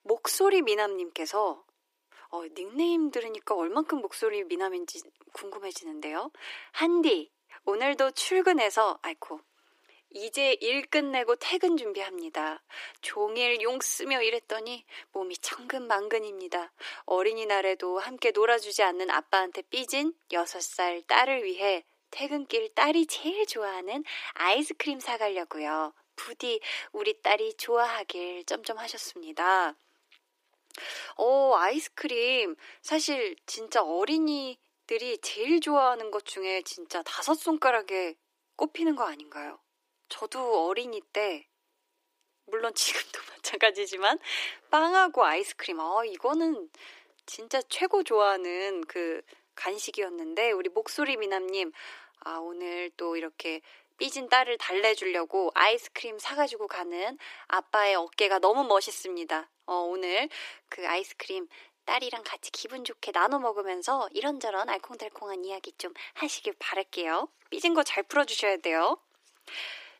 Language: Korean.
목소리미남님께서, 어, 닉네임 들으니까 얼만큼 목소리미남인지 궁금해지는데요. 한디, 오늘도 출근해서, 아이코 이제 일 끝내고 퇴근 준비합니다. 종일 용쓰며 일했더니 몸이 천근만근입니다. 어린이날에도 함께 놀아주지 않는 아빠한테 삐진 6살 딸을 위해 퇴근길 딸이 제일 좋아하는 아이스크림 사 가려고요. 부디 우리 딸이 좋아하길 점점 하셨습니다. 어, 아이스크림. 사실 진짜 어린이들이 제일 좋아하는 것 중에 진짜 다섯 손가락에 꼽히는 거 아닌가요? 저도 어린이 때, 물론 지금도 마찬가지지만, 빵하고 아이스크림, 어, 아, 이거는 진짜 최고 좋아하는 그 간식이었는데, 우리 목소리미남님, 아, 오늘 또 이렇게 삐진 딸을 달래주려고 아이스크림 사가지고 가는 아빠의 어깨가 너무 멋있습니다. 어, 오늘 그 아이스크림 딸이랑 같이 기분 좋게 나눠 먹으면서 이런저런 알콩달콩한 이야기 좀 하시길 바랄게요. 삐진 거잘 풀어주셔야 돼요.